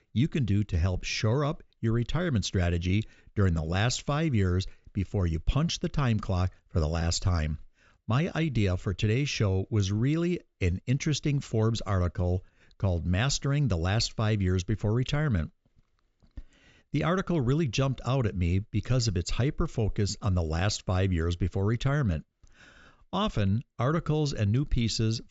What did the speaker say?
You can do to help shore up your retirement strategy during the last five years before you punch the time clock for the last time. My idea for today's show was really an interesting Forbes article called Mastering the Last Five Years Before Retirement. The article really jumped out at me because of its hyper focus on the last five years before retirement. Often, articles and new pieces